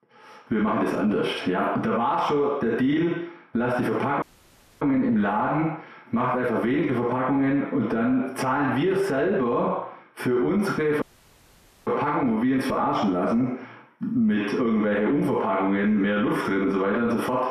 Wir machen das anders, ja. Und da war schon der Deal, lasst die Verpackungen im Laden, macht einfach weniger Verpackungen und dann zahlen wir selber für unsere Verpackung, wo wir uns verarschen lassen, mit irgendwelche Umverpackungen, mehr Luft drin und so weiter und so fort.